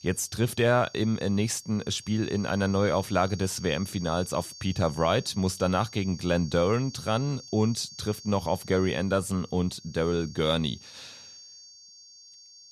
Jetzt trifft er im nächsten Spiel in einer Neuauflage des WM-Finals auf Peter Wright, muss danach gegen Glenn Durant dran und trifft noch auf Gary Anderson und Daryl Gurney.